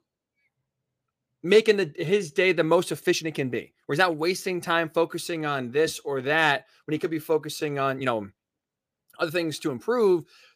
making the, his day the most efficient it can be, where he's not wasting time focusing on this or that when he could be focusing on you know other things to improve.